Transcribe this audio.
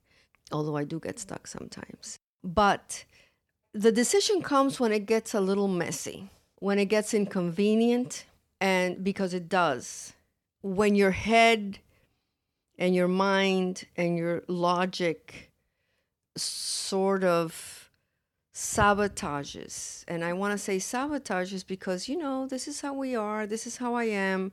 Although I do get stuck sometimes. But the decision comes when it gets a little messy, when it gets inconvenient, and because it does, when your head and your mind and your logic sort of sabotages and i want to say sabotages because you know this is how we are this is how i am